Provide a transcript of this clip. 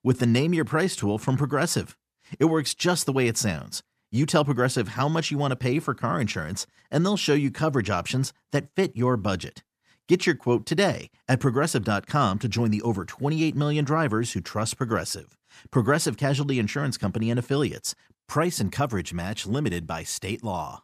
with the Name Your Price tool from Progressive. It works just the way it sounds. You tell Progressive how much you want to pay for car insurance, and they'll show you coverage options that fit your budget. Get your quote today at progressive.com to join the over 28 million drivers who trust Progressive. Progressive Casualty Insurance Company and Affiliates. Price and coverage match limited by state law.